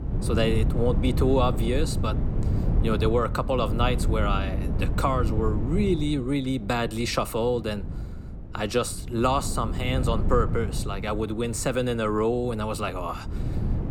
so that it won't be too obvious but you know, there were a couple of nights where I the cards were really, really badly shuffled and I just lost some hands on purpose. Like I would win seven in a row and I was like, oh,